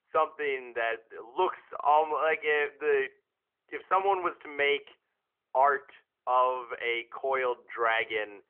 something that looks almost like if, the, if someone was to make art of a coiled dragon